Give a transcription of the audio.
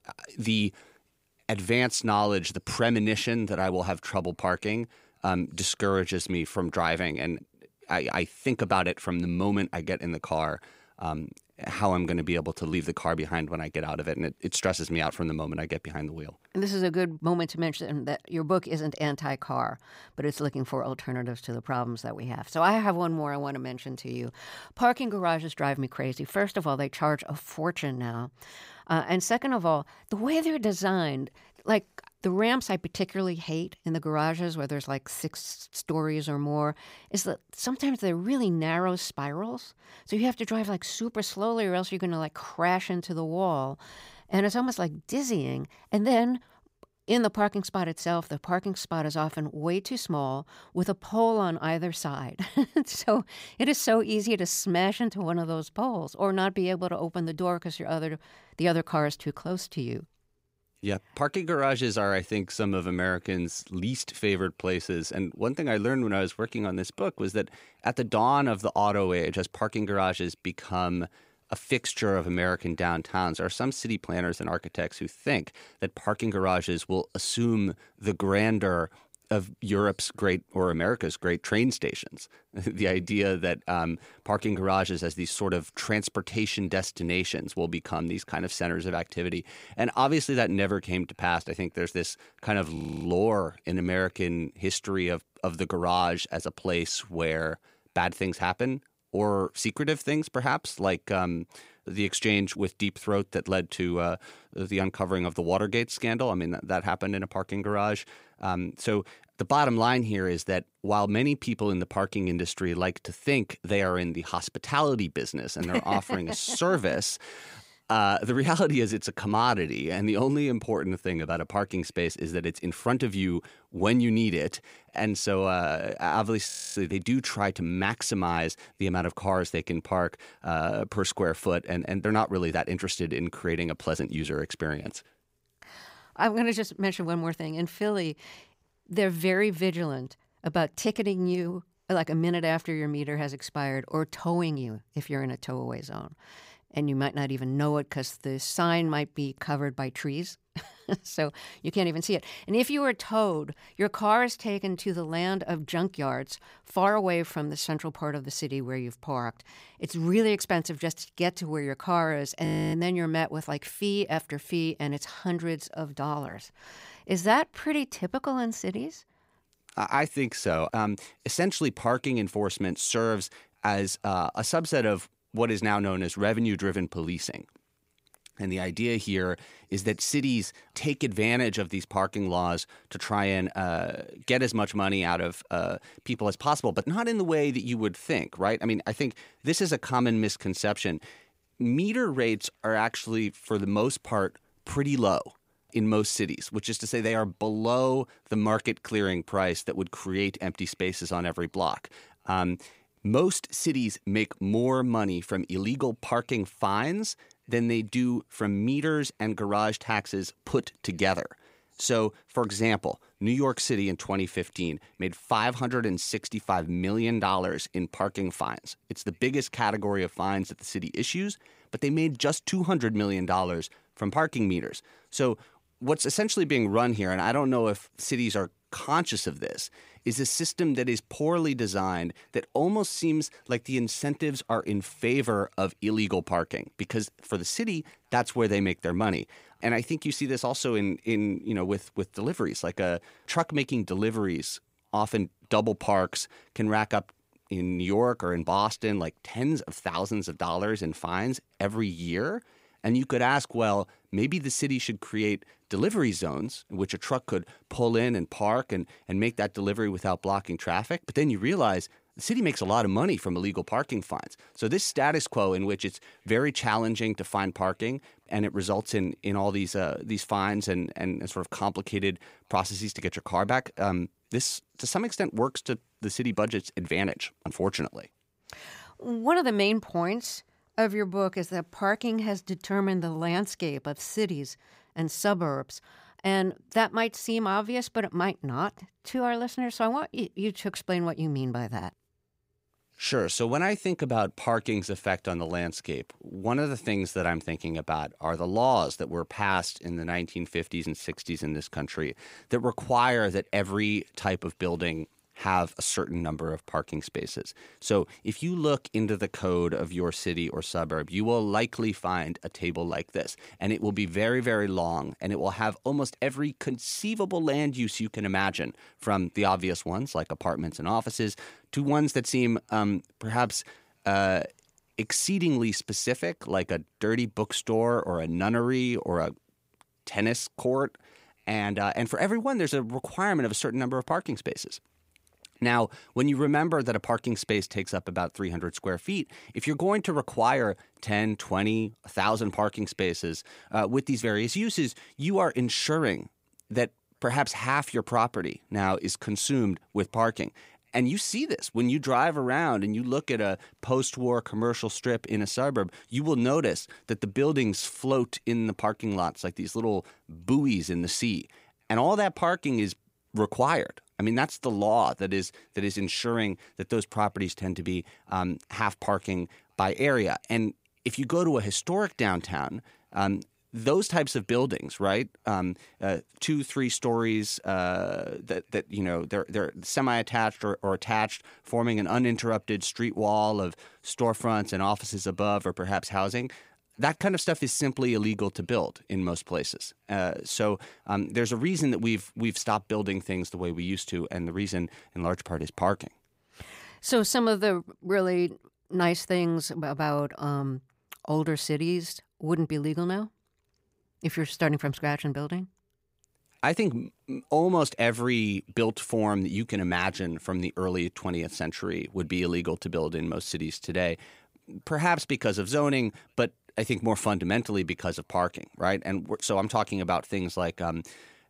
the advanced knowledge, the premonition that I will have trouble parking um, discourages me from driving. And I, I think about it from the moment I get in the car. Um, how I'm going to be able to leave the car behind when I get out of it. And it, it stresses me out from the moment I get behind the wheel. And this is a good moment to mention that your book isn't anti car, but it's looking for alternatives to the problems that we have. So I have one more I want to mention to you. Parking garages drive me crazy. First of all, they charge a fortune now. Uh, and second of all, the way they're designed, like, the ramps I particularly hate in the garages where there's like six stories or more is that sometimes they're really narrow spirals. So you have to drive like super slowly or else you're going to like crash into the wall. And it's almost like dizzying. And then in the parking spot itself, the parking spot is often way too small with a pole on either side. so it is so easy to smash into one of those poles or not be able to open the door because other, the other car is too close to you. Yeah, parking garages are I think some of Americans least favored places and one thing I learned when I was working on this book was that at the dawn of the auto age as parking garages become a fixture of American downtowns there are some city planners and architects who think that parking garages will assume the grander of Europe's great or America's great train stations, the idea that um, parking garages as these sort of transportation destinations will become these kind of centers of activity, and obviously that never came to pass. I think there's this kind of lore in American history of of the garage as a place where bad things happen or secretive things, perhaps like. Um, the exchange with Deep Throat that led to uh, the uncovering of the Watergate scandal. I mean, that, that happened in a parking garage. Um, so, the bottom line here is that while many people in the parking industry like to think they are in the hospitality business and they're offering a service. Uh, the reality is, it's a commodity, and the only important thing about a parking space is that it's in front of you when you need it. And so, uh, obviously, they do try to maximize the amount of cars they can park uh, per square foot, and, and they're not really that interested in creating a pleasant user experience. I'm going to just mention one more thing. In Philly, they're very vigilant about ticketing you like a minute after your meter has expired or towing you if you're in a tow away zone. And you might not even know it because the sign might be covered by trees. so you can't even see it. And if you are towed, your car is taken to the land of junkyards far away from the central part of the city where you've parked. It's really expensive just to get to where your car is. And then you're met with like fee after fee, and it's hundreds of dollars. Is that pretty typical in cities? I think so. Um, essentially, parking enforcement serves as uh, a subset of what is now known as revenue-driven policing and the idea here is that cities take advantage of these parking laws to try and uh, get as much money out of uh, people as possible but not in the way that you would think right i mean i think this is a common misconception meter rates are actually for the most part pretty low in most cities which is to say they are below the market clearing price that would create empty spaces on every block um, most cities make more money from illegal parking fines than they do from meters and garage taxes put together. So, for example, New York City in 2015 made $565 million in parking fines. It's the biggest category of fines that the city issues, but they made just $200 million from parking meters. So, What's essentially being run here, and I don't know if cities are conscious of this, is a system that is poorly designed that almost seems like the incentives are in favor of illegal parking because for the city, that's where they make their money. And I think you see this also in, in you know, with, with deliveries, like a truck making deliveries, often double parks can rack up in New York or in Boston, like tens of thousands of dollars in fines every year. And you could ask, well, maybe the city should create delivery zones in which a truck could pull in and park and, and make that delivery without blocking traffic. But then you realize the city makes a lot of money from illegal parking fines. So, this status quo, in which it's very challenging to find parking and it results in, in all these uh, these fines and, and sort of complicated processes to get your car back, um, this to some extent works to the city budget's advantage, unfortunately. One of the main points. Of your book is that parking has determined the landscape of cities and suburbs. And that might seem obvious, but it might not to our listeners. So I want you to explain what you mean by that. Sure. So when I think about parking's effect on the landscape, one of the things that I'm thinking about are the laws that were passed in the 1950s and 60s in this country that require that every type of building have a certain number of parking spaces. so if you look into the code of your city or suburb, you will likely find a table like this, and it will be very, very long, and it will have almost every conceivable land use you can imagine, from the obvious ones like apartments and offices to ones that seem um, perhaps uh, exceedingly specific, like a dirty bookstore or a nunnery or a tennis court. and, uh, and for everyone, there's a requirement of a certain number of parking spaces. Now, when you remember that a parking space takes up about 300 square feet, if you're going to require 10, 20, 1,000 parking spaces uh, with these various uses, you are ensuring that perhaps half your property now is consumed with parking. And you see this when you drive around and you look at a post war commercial strip in a suburb, you will notice that the buildings float in the parking lots like these little buoys in the sea. And all that parking is required. I mean that's the law that is that is ensuring that those properties tend to be um, half parking by area, and if you go to a historic downtown, um, those types of buildings, right, um, uh, two three stories uh, that, that you know they're they're semi attached or, or attached, forming an uninterrupted street wall of storefronts and offices above, or perhaps housing. That kind of stuff is simply illegal to build in most places. Uh, so um, there's a reason that we've we've stopped building things the way we used to, and the reason, in large part, is parking. So some of the really nice things about um, older cities wouldn't be legal now if you're starting from scratch and building. I think almost every built form that you can imagine from the early 20th century would be illegal to build in most cities today, perhaps because of zoning, but. I think more fundamentally because of parking, right? And we're, so I'm talking about things like um,